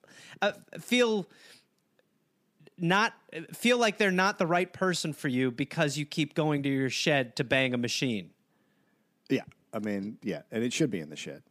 feel not feel like they're not the right person for you because you keep going to your shed to bang a machine yeah, I mean, yeah, and it should be in the shed